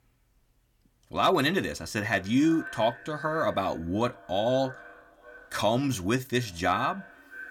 Well, I went into this. I said, Have you talked to her about what all comes with this job?